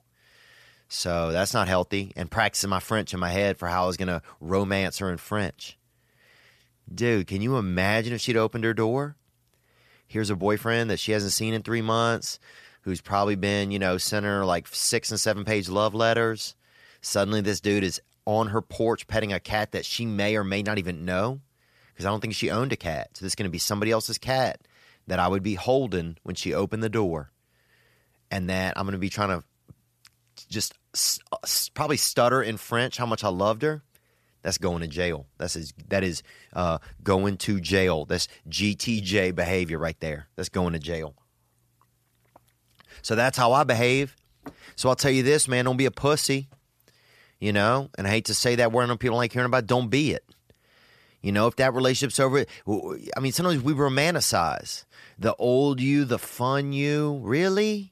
So that's not healthy. And practicing my French in my head for how I was going to romance her in French. Dude, can you imagine if she'd opened her door? Here's a boyfriend that she hasn't seen in three months who's probably been, you know, sending her like six and seven page love letters. Suddenly this dude is on her porch petting a cat that she may or may not even know because I don't think she owned a cat. So this is going to be somebody else's cat. That I would be holding when she opened the door, and that I'm gonna be trying to just st- probably stutter in French how much I loved her. That's going to jail. That's is that is uh, going to jail. This GTJ behavior right there. That's going to jail. So that's how I behave. So I'll tell you this, man. Don't be a pussy. You know, and I hate to say that word, on people like hearing about. It. Don't be it. You know, if that relationship's over, I mean, sometimes we romanticize the old you, the fun you. Really,